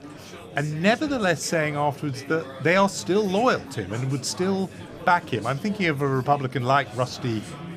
and nevertheless saying afterwards that they are still loyal to him and would still back him. I'm thinking of a Republican like Rusty.